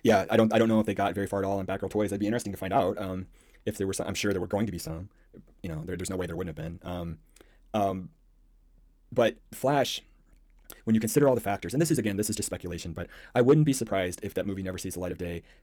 Yeah. I don't, I don't know if they got very far at all on Batgirl toys. That'd be interesting to find out. Um, if there were some, I'm sure there were going to be some, you know, there, there's no way there wouldn't have been. Um, um, but Flash, when you consider all the factors, and this is again, this is just speculation, but I wouldn't be surprised if that movie never sees the light of day